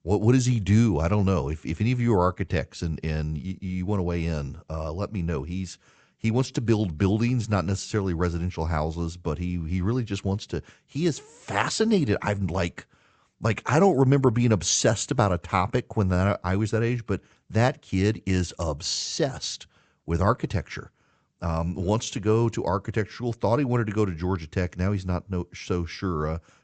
what what does he do i don't know if, if any of you are architects and and you, you want to weigh in uh let me know he's he wants to build buildings not necessarily residential houses but he he really just wants to he is fascinated i'm like like i don't remember being obsessed about a topic when that i was that age but that kid is obsessed with architecture um, wants to go to architectural thought he wanted to go to georgia tech now he's not no, so sure a